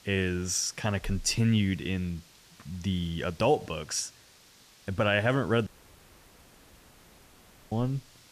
is kind of continued in the adult books, but I haven't read one,